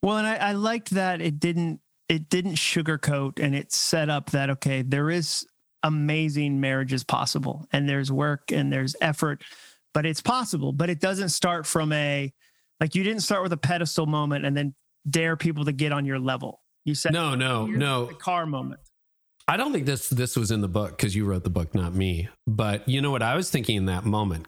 Well, and I, I liked that it didn't it didn't sugarcoat and it set up that okay there is amazing marriages possible and there's work and there's effort, but it's possible. But it doesn't start from a like you didn't start with a pedestal moment and then dare people to get on your level you said no, no, year, no the car moment I don't think this this was in the book because you wrote the book, not me, but you know what I was thinking in that moment